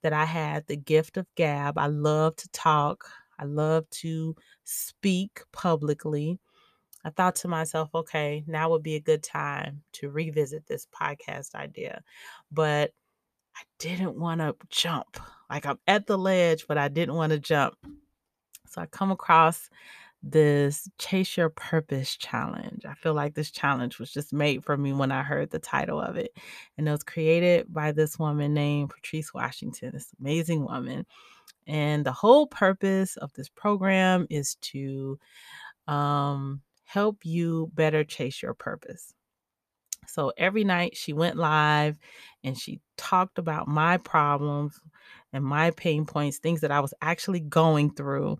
that I had the gift of gab, I love to talk, I love to speak publicly. I thought to myself, okay, now would be a good time to revisit this podcast idea. But I didn't want to jump. Like I'm at the ledge, but I didn't want to jump. So I come across this Chase Your Purpose Challenge. I feel like this challenge was just made for me when I heard the title of it. And it was created by this woman named Patrice Washington, this amazing woman. And the whole purpose of this program is to, um, Help you better chase your purpose. So every night she went live and she talked about my problems and my pain points, things that I was actually going through.